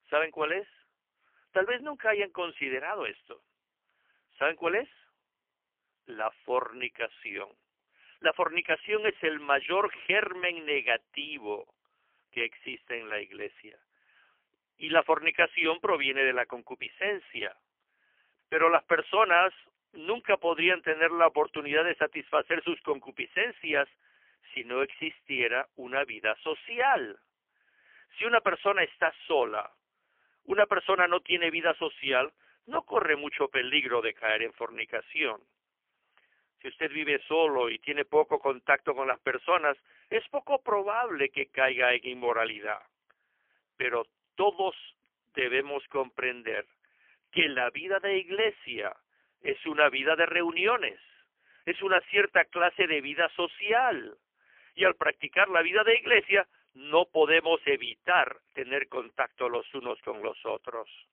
saben cuál es tal vez nunca hayan considerado esto saben cuál es la fornicación la fornicación es el mayor germen negativo que existe en la iglesia y la fornicación proviene de la concupiscencia. Pero las personas nunca podrían tener la oportunidad de satisfacer sus concupiscencias si no existiera una vida social. Si una persona está sola, una persona no tiene vida social, no corre mucho peligro de caer en fornicación. Si usted vive solo y tiene poco contacto con las personas, es poco probable que caiga en inmoralidad. Pero todos debemos comprender que la vida de iglesia es una vida de reuniones, es una cierta clase de vida social. Y al practicar la vida de iglesia no podemos evitar tener contacto los unos con los otros.